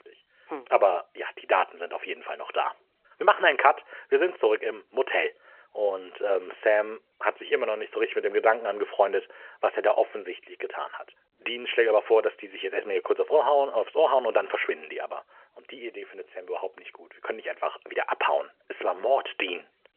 Hm. Aber ja, die Daten sind auf jeden Fall noch da. Wir machen einen Cut, wir sind zurück im Motel. Und ähm, Sam hat sich immer noch nicht so richtig mit dem Gedanken angefreundet, was er da offensichtlich getan hat. Dean schlägt aber vor, dass die sich jetzt erstmal hier kurz aufs Ohr, hauen, aufs Ohr hauen und dann verschwinden die aber. Und die Idee findet Sam überhaupt nicht gut. Wir können nicht einfach wieder abhauen. Es war Mord, Dean.